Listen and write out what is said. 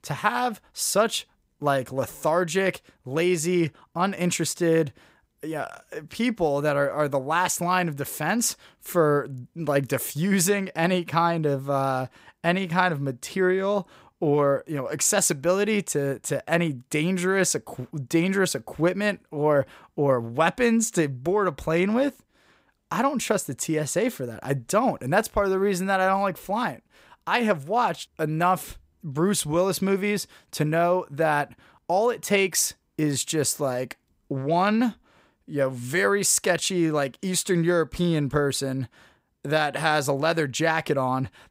to have such like lethargic lazy uninterested yeah, people that are, are the last line of defense for like diffusing any kind of uh, any kind of material or you know accessibility to to any dangerous equ- dangerous equipment or or weapons to board a plane with i don't trust the tsa for that i don't and that's part of the reason that i don't like flying i have watched enough bruce willis movies to know that all it takes is just like one you know very sketchy like eastern european person that has a leather jacket on